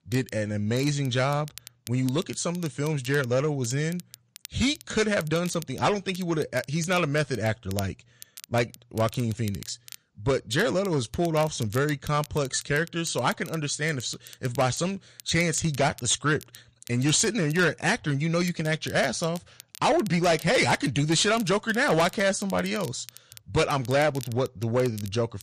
did an amazing job. When you look at some of the films Jared Leto was in, he could have done something. I don't think he would have. he's not a method actor like like Joaquin Phoenix. But Jared Leto has pulled off some very complex characters, so I can understand if if by some chance he got the script and you're sitting there and you're an actor and you know you can act your ass off. I would be like, hey, I can do this shit. I'm Joker now. Why cast somebody else? But I'm glad with what the way that the Joker